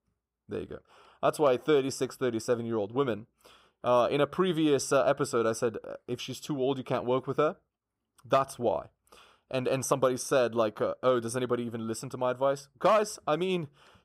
there you go. that's why 36, 37 year old women, uh, in a previous uh, episode, I said uh, if she's too old, you can't work with her. That's why, and and somebody said like, uh, "Oh, does anybody even listen to my advice, guys?" I mean,